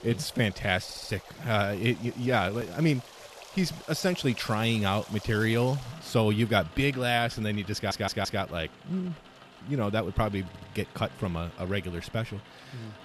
it's fantastic. Uh, it, it, yeah, like, I mean, he's essentially trying out material. So you've got big laughs, and then you just got like, mm, you know, that would probably get cut from a, a regular special. Yeah.